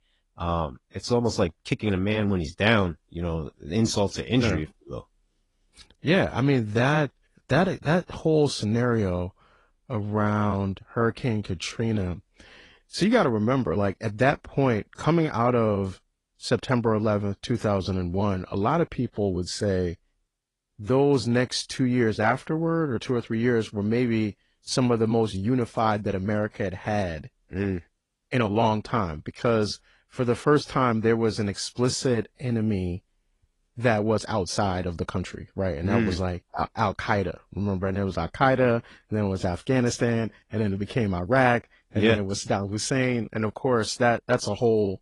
um, it's almost like kicking a man when he's down you know an insult to injury sure. if you will. yeah i mean that, that, that whole scenario around hurricane katrina so you got to remember like at that point coming out of september 11th 2001 a lot of people would say those next two years afterward or two or three years were maybe some of the most unified that America had had mm. in a long time because for the first time, there was an explicit enemy that was outside of the country, right. And that mm. was like al- al-Qaeda. Remember and it was al Qaeda and then it was Afghanistan, and then it became Iraq. and yeah. then it was Saddam Hussein. And of course, that that's a whole